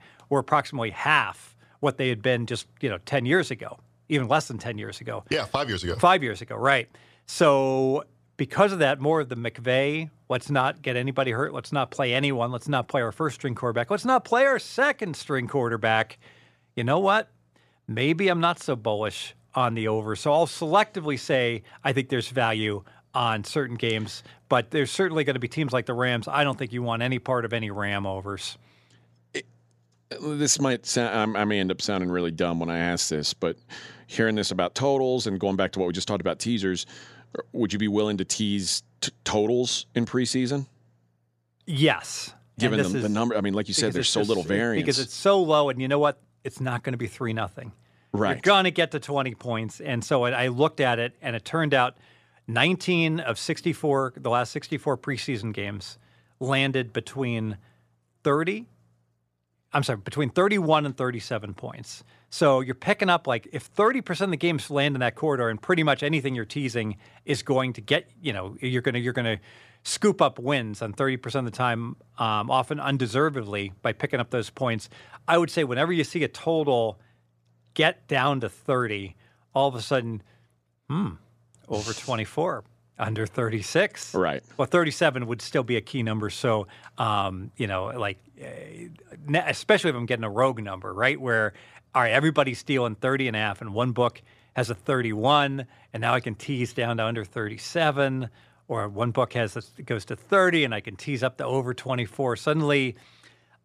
were approximately half what they had been just you know 10 years ago even less than 10 years ago yeah five years ago five years ago right so because of that more of the mcvay let's not get anybody hurt let's not play anyone let's not play our first string quarterback let's not play our second string quarterback you know what maybe i'm not so bullish on the over so i'll selectively say i think there's value on certain games but there's certainly going to be teams like the rams i don't think you want any part of any ram overs it, this might sound i may end up sounding really dumb when i ask this but hearing this about totals and going back to what we just talked about teasers would you be willing to tease t- totals in preseason yes given the, is, the number i mean like you said there's so just, little variance because it's so low and you know what it's not going to be 3 nothing. You're right. gonna get to twenty points. And so I looked at it and it turned out nineteen of sixty-four the last sixty-four preseason games landed between thirty I'm sorry, between thirty-one and thirty-seven points. So you're picking up like if thirty percent of the games land in that corridor and pretty much anything you're teasing is going to get you know, you're gonna you're gonna scoop up wins on thirty percent of the time, um, often undeservedly, by picking up those points. I would say whenever you see a total Get down to 30, all of a sudden, hmm, over 24, under 36. Right. Well, 37 would still be a key number. So, um, you know, like, especially if I'm getting a rogue number, right? Where, all right, everybody's stealing 30 and a half, and one book has a 31, and now I can tease down to under 37, or one book has a, goes to 30, and I can tease up to over 24. Suddenly,